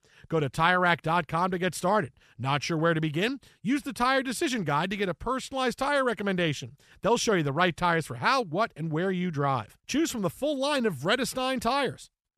Go to tirerack.com to get started. Not sure where to begin? Use the Tire Decision Guide to get a personalized tire recommendation. They'll show you the right tires for how, what, and where you drive. Choose from the full line of redis9 tires.